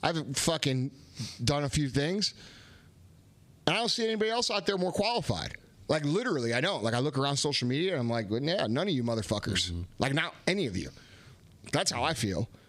I've fucking done a few things, and I don't see anybody else out there more qualified. Like literally, I don't. Like I look around social media, and I'm like, well, yeah, none of you motherfuckers. Mm-hmm. Like not any of you. That's how I feel.